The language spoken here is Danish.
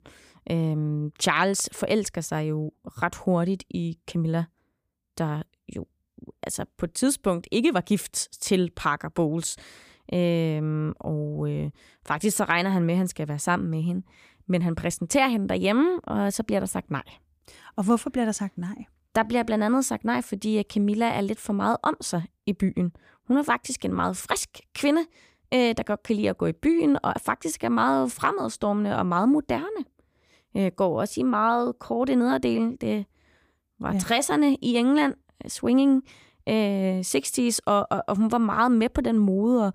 Øh, Charles forelsker sig jo ret hurtigt i Camilla, der altså på et tidspunkt ikke var gift til Parker Bowles. Øhm, og, øh, faktisk så regner han med, at han skal være sammen med hende. Men han præsenterer hende derhjemme, og så bliver der sagt nej. Og hvorfor bliver der sagt nej? Der bliver blandt andet sagt nej, fordi Camilla er lidt for meget om sig i byen. Hun er faktisk en meget frisk kvinde, øh, der godt kan lide at gå i byen, og faktisk er meget fremadstormende og meget moderne. Øh, går også i meget korte nederdelen. Det var ja. 60'erne i England swinging øh, '60'erne og, og, og hun var meget med på den mode og,